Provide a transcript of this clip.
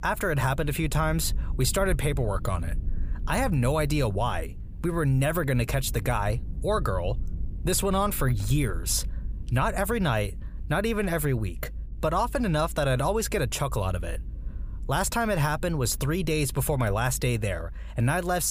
after it happened a few times, we started paperwork on it. I have no idea why. We were never gonna catch the guy or girl. This went on for years. Not every night, not even every week, but often enough that I'd always get a chuckle out of it. Last time it happened was three days before my last day there, and I left